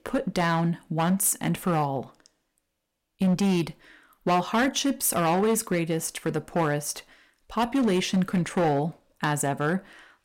put down once and for all. Indeed, while hardships are always greatest for the poorest, population control, as ever,